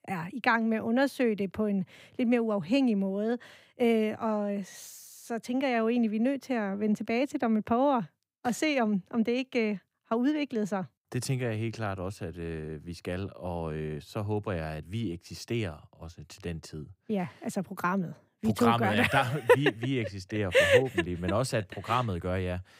er i gang med at undersøge det på en lidt mere uafhængig Uafhængig måde. Øh, og så tænker jeg jo egentlig, at vi er nødt til at vende tilbage til dem om et par år og se, om, om det ikke øh, har udviklet sig. Det tænker jeg helt klart også, at øh, vi skal. Og øh, så håber jeg, at vi eksisterer også til den tid. Ja, altså programmet. programmet vi, ja, der, vi, vi eksisterer forhåbentlig, men også at programmet gør ja.